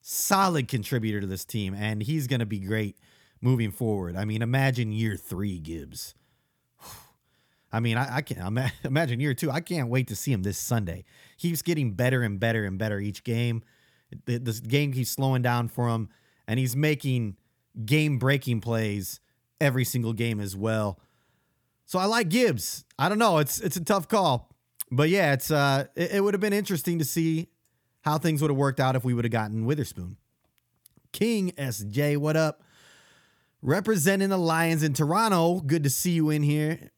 solid contributor to this team and he's going to be great moving forward i mean imagine year three gibbs i mean I, I can't imagine year two i can't wait to see him this sunday he's getting better and better and better each game this game he's slowing down for him, and he's making game-breaking plays every single game as well. So I like Gibbs. I don't know. It's it's a tough call, but yeah, it's uh, it, it would have been interesting to see how things would have worked out if we would have gotten Witherspoon. King S J, what up? Representing the Lions in Toronto. Good to see you in here.